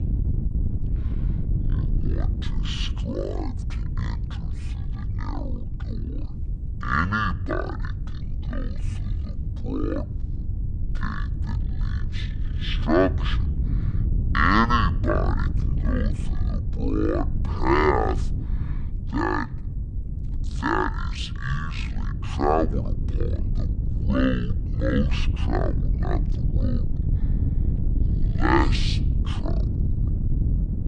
You want to strive to enter through the narrow door. Anybody can go through the broad gate that leads to destruction, anybody can go through the broad path that, that is easily traveled upon, the road most traveled, not the road less traveled.